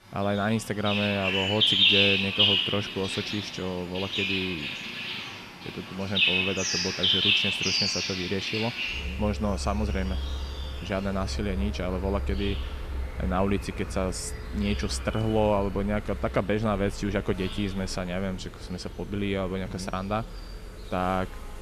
ale aj na Instagrame alebo hoci, kde niekoho trošku osočíš, čo bola kedy... Keď to tu môžem povedať, to bolo tak, že ručne, stručne sa to vyriešilo. Mm. Možno samozrejme, žiadne násilie, nič, ale bola kedy aj na ulici, keď sa niečo strhlo, alebo nejaká taká bežná vec, už ako deti sme sa, neviem, že sme sa pobili, alebo nejaká mm. sranda, tak